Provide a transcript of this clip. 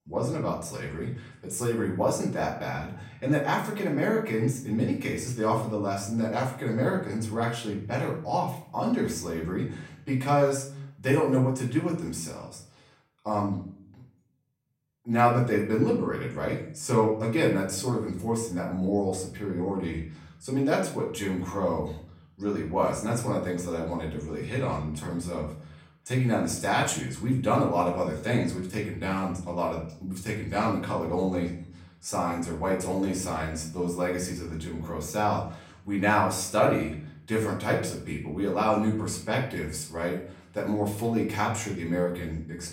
wasn't about slavery that slavery wasn't that bad and that African Americans in many cases they offer the lesson that African Americans were actually better off under slavery because they don't know what to do with themselves um now that they've been liberated, right? So again, that's sort of enforcing that moral superiority. So I mean, that's what Jim Crow really was. And that's one of the things that I wanted to really hit on in terms of taking down the statues. We've done a lot of other things. We've taken down a lot of we've taken down the colored only signs or white's only signs, those legacies of the Jim Crow South. We now study different types of people. We allow new perspectives, right? That more fully capture the American